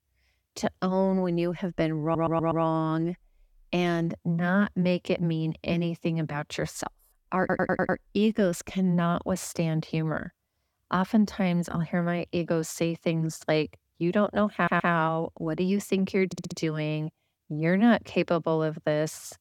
to own when you have been wrong and not make it mean anything about yourself our egos cannot withstand humor oftentimes i'll hear my ego say things like you don't know how what do you think you're doing you're not capable of this